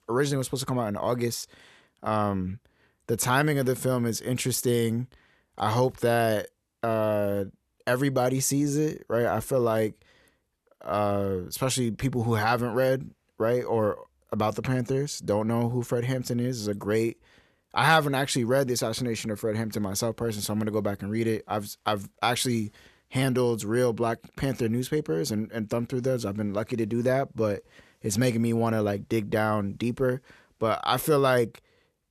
originally was supposed to come out in August. Um, the timing of the film is interesting. I hope that uh, everybody sees it, right? I feel like uh, especially people who haven't read, right or about the Panthers, don't know who Fred Hampton is. Is a great. I haven't actually read the Assassination of Fred Hampton myself, person. So I'm gonna go back and read it. I've I've actually handled real Black Panther newspapers and and thumb through those. I've been lucky to do that, but it's making me want to like dig down deeper. But I feel like